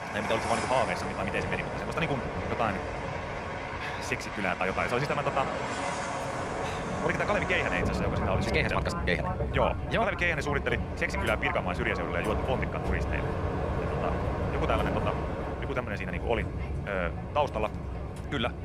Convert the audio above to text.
en mä tiedä oliko se vaan niin kuin haaveissa vai miten se meni, mutta semmoista niin kuin jotain seksikylää tai jotain. Se oli siis tämä tota, oh oliko tämä Kalevi Keihänen itse asiassa, joka sitä oli siis suunnittelu. Siis matkas Keihänen. Joo. Kalevi Keihänen suunnitteli seksikylää Pirkanmaan syrjäseudulle ja juotti pontikkaa turisteille. Ja tota, joku tällainen, tota, joku tämmöinen siinä niinku oli ö, taustalla. Kyllä,